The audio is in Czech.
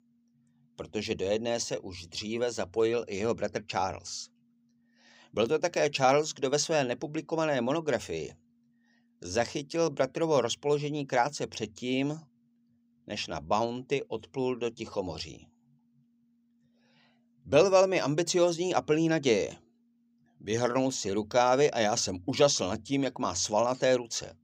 protože do jedné se už dříve zapojil i jeho bratr Charles. Byl to také Charles, kdo ve své nepublikované monografii zachytil bratrovo rozpoložení krátce předtím, než na Bounty odplul do Tichomoří. Byl velmi ambiciózní a plný naděje. Vyhrnul si rukávy a já jsem úžasl nad tím, jak má svalaté ruce.